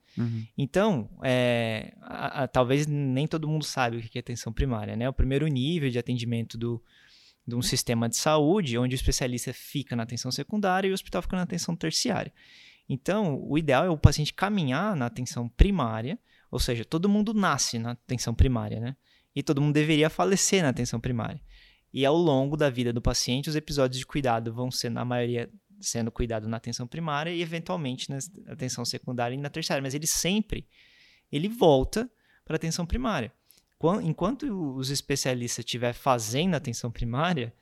uhum. então é a, a, talvez nem todo mundo saiba o que é atenção primária né o primeiro nível de atendimento do de um sistema de saúde onde o especialista fica na atenção secundária e o hospital fica na atenção terciária. Então, o ideal é o paciente caminhar na atenção primária, ou seja, todo mundo nasce na atenção primária, né? E todo mundo deveria falecer na atenção primária. E ao longo da vida do paciente, os episódios de cuidado vão ser na maioria sendo cuidado na atenção primária e eventualmente na atenção secundária e na terciária, mas ele sempre ele volta para a atenção primária. Enquanto os especialistas estiverem fazendo atenção primária,